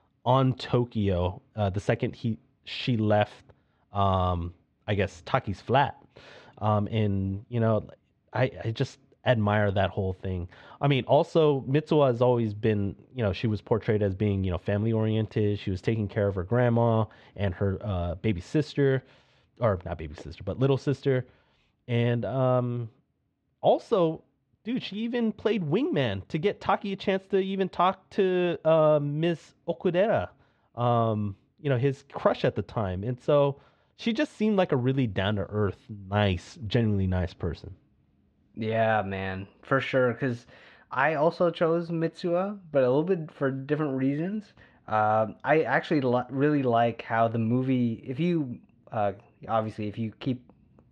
on Tokyo. Uh, the second he she left, um, I guess Taki's flat. Um, and you know, I, I just admire that whole thing. I mean, also Mitsuo has always been you know she was portrayed as being you know family oriented. She was taking care of her grandma and her uh, baby sister, or not baby sister, but little sister. And um, also dude she even played wingman to get taki a chance to even talk to uh, miss okudera um, you know his crush at the time and so she just seemed like a really down-to-earth nice genuinely nice person yeah man for sure because i also chose Mitsua, but a little bit for different reasons uh, i actually li- really like how the movie if you uh, obviously if you keep